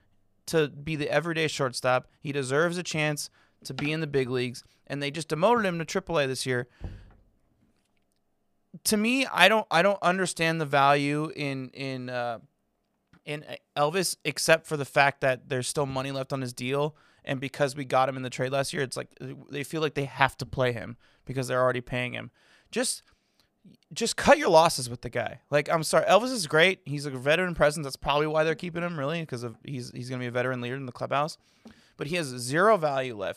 to be the everyday shortstop. He deserves a chance to be in the big leagues. And they just demoted him to AAA this year. To me, I don't I don't understand the value in in uh, in Elvis, except for the fact that there's still money left on his deal, and because we got him in the trade last year, it's like they feel like they have to play him. Because they're already paying him, just just cut your losses with the guy. Like I'm sorry, Elvis is great. He's a veteran presence. That's probably why they're keeping him, really, because of he's he's going to be a veteran leader in the clubhouse. But he has zero value